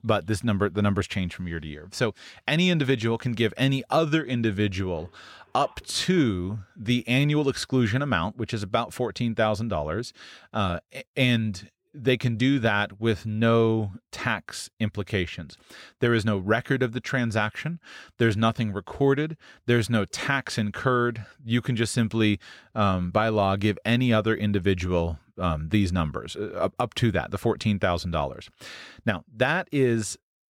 But this number, the numbers change from year to year. So any individual can give any other individual up to the annual exclusion amount, which is about fourteen thousand uh, dollars, and. They can do that with no tax implications. There is no record of the transaction. There's nothing recorded. There's no tax incurred. You can just simply, um, by law, give any other individual um, these numbers uh, up to that, the $14,000. Now, that is.